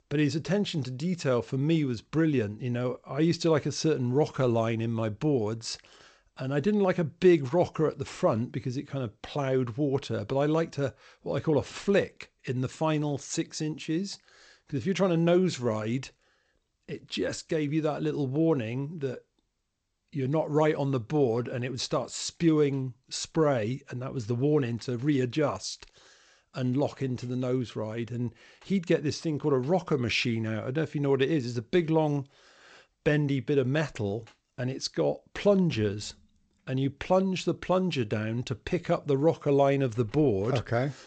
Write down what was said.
But his attention to detail for me was brilliant. You know, I used to like a certain rocker line in my boards. And I didn't like a big rocker at the front because it kind of ploughed water, but I liked a what I call a flick in the final six inches. Because if you're trying to nose ride, it just gave you that little warning that you're not right on the board and it would start spewing spray. And that was the warning to readjust and lock into the nose ride. And he'd get this thing called a rocker machine out. I don't know if you know what it is. It's a big long bendy bit of metal and it's got plungers. And you plunge the plunger down to pick up the rocker line of the board. Okay.